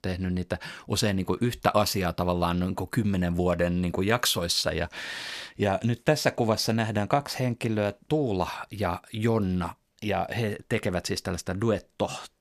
tehnyt niitä usein niin kuin yhtä asiaa tavallaan niin kuin kymmenen vuoden niin kuin jaksoissa. Ja, ja nyt tässä kuvassa nähdään kaksi henkilöä, Tuula ja Jonna ja he tekevät siis tällaista duetto